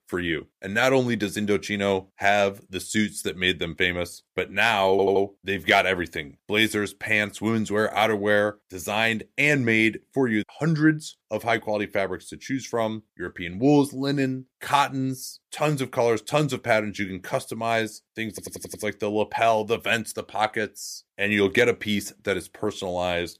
For you, and not only does Indochino have the suits that made them famous, but now they've got everything: blazers, pants, wear, outerwear, designed and made for you. Hundreds of high-quality fabrics to choose from: European wools, linen, cottons. Tons of colors, tons of patterns. You can customize things like the lapel, the vents, the pockets, and you'll get a piece that is personalized